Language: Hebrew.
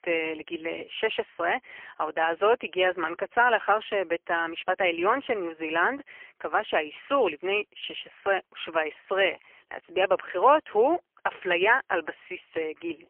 לגיל 16. ההודעה הזאת הגיעה זמן קצר לאחר שבית המשפט העליון של ניו זילנד קבע שהאיסור לבני 16 ו-17 להצביע בבחירות הוא אפליה על בסיס גיל,